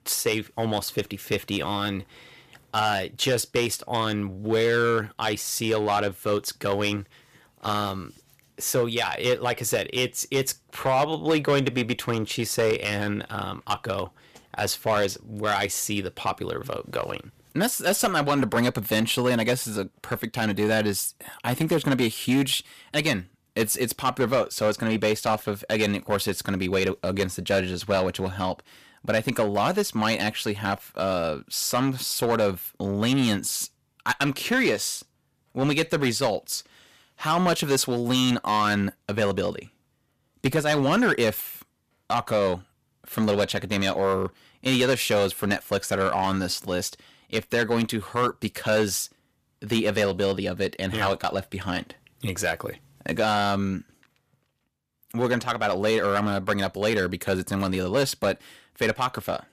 say almost 50-50 on uh, just based on where I see a lot of votes going. Um, so yeah, it, like I said, it's it's probably going to be between Chisei and um Akko as far as where I see the popular vote going. And that's, that's something I wanted to bring up eventually, and I guess this is a perfect time to do that. Is I think there's going to be a huge, and again, it's it's popular vote, so it's going to be based off of. Again, of course, it's going to be weighed against the judges as well, which will help. But I think a lot of this might actually have uh, some sort of lenience. I, I'm curious when we get the results, how much of this will lean on availability, because I wonder if Ako from Little Witch Academia or any other shows for Netflix that are on this list. If they're going to hurt because the availability of it and how yeah. it got left behind, exactly. Like, um, we're going to talk about it later. or I'm going to bring it up later because it's in one of the other lists. But Fate Apocrypha,